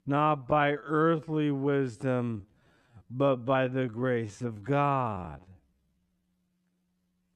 not by earthly wisdom, but by the grace of God.